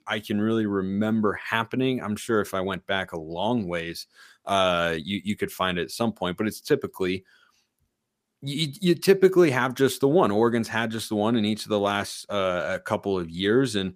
I can really remember happening. I'm sure if I went back a long ways, uh, you, you could find it at some point, but it's typically, you, you typically have just the one. Oregon's had just the one in each of the last uh, a couple of years. And,